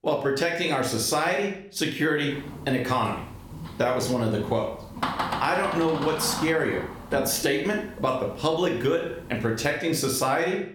while protecting our society, security, and economy. That was one of the quotes. I don't know what's scarier, that statement about the public good and protecting society.